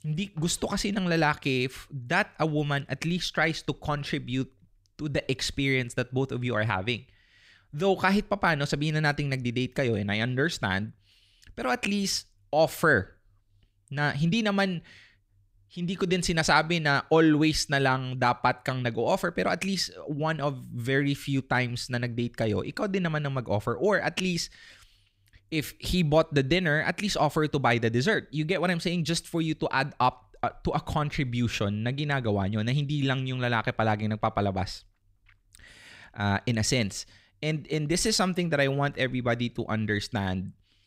hindi gusto kasi ng lalaki if that a woman at least tries to contribute to the experience that both of you are having. Though kahit papano, sabihin na natin nagdi-date kayo and I understand, pero at least offer na hindi naman hindi ko din sinasabi na always na lang dapat kang nag offer pero at least one of very few times na nag-date kayo, ikaw din naman ang mag-offer. Or at least, if he bought the dinner, at least offer to buy the dessert. You get what I'm saying? Just for you to add up to a contribution na ginagawa nyo, na hindi lang yung lalaki palaging nagpapalabas. Uh, in a sense. And, and this is something that I want everybody to understand